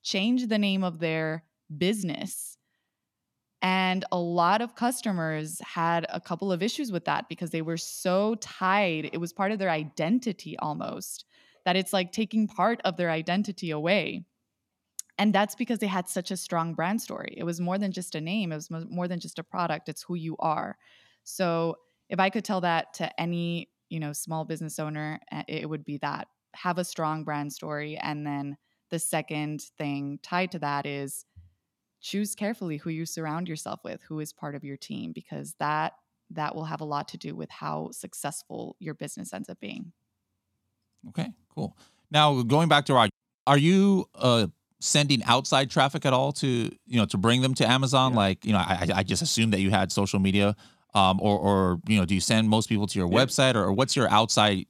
change the name of their business. And a lot of customers had a couple of issues with that because they were so tied, it was part of their identity almost that it's like taking part of their identity away. And that's because they had such a strong brand story. It was more than just a name, it was more than just a product, it's who you are. So, if I could tell that to any, you know, small business owner, it would be that have a strong brand story and then the second thing tied to that is choose carefully who you surround yourself with, who is part of your team because that that will have a lot to do with how successful your business ends up being okay cool now going back to our are you uh sending outside traffic at all to you know to bring them to amazon yeah. like you know I, I just assumed that you had social media um, or, or you know do you send most people to your yeah. website or, or what's your outside